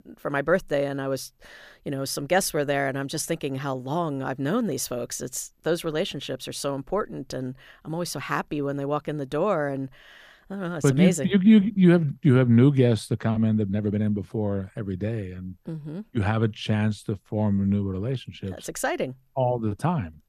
for my birthday and i was you know some guests were there and i'm just thinking how long i've known these folks it's those relationships are so important and i'm always so happy when they walk in the door and know, oh, it's but amazing you, you, you have you have new guests to come in that've never been in before every day and mm-hmm. you have a chance to form a new relationship that's exciting all the time